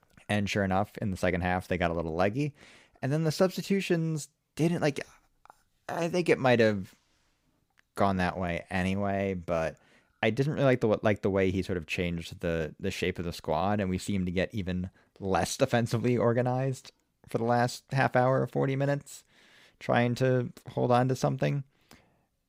And sure enough, in the second half, they got a little leggy. And then the substitutions didn't like. I think it might have gone that way anyway, but I didn't really like the like the way he sort of changed the the shape of the squad and we seemed to get even less defensively organized for the last half hour or 40 minutes trying to hold on to something.